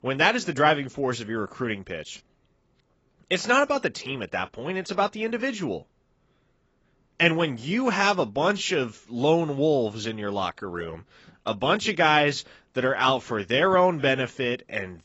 when that is the driving force of your recruiting pitch, it's not about the team at that point, it's about the individual. And when you have a bunch of lone wolves in your locker room, a bunch of guys that are out for their own benefit and